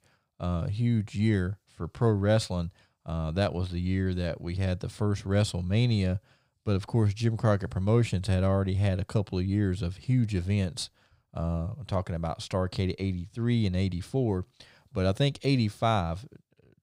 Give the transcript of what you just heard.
a uh, huge year for pro wrestling uh, that was the year that we had the first wrestlemania but of course jim crockett promotions had already had a couple of years of huge events uh, I'm talking about starcade 83 and 84 but i think 85